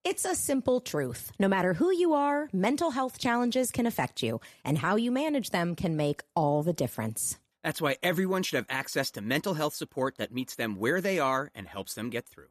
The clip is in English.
It's a simple truth. No matter who you are, mental health challenges can affect you, and how you manage them can make all the difference. That's why everyone should have access to mental health support that meets them where they are and helps them get